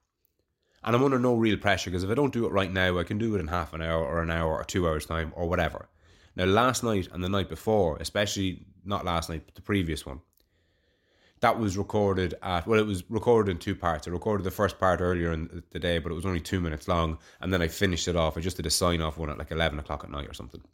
And I'm under no real pressure because if I don't do it right now, I can do it in half an hour or an hour or two hours time or whatever. Now last night and the night before, especially. Not last night, but the previous one. That was recorded at well, it was recorded in two parts. I recorded the first part earlier in the day, but it was only two minutes long, and then I finished it off. I just did a sign-off one at like eleven o'clock at night or something.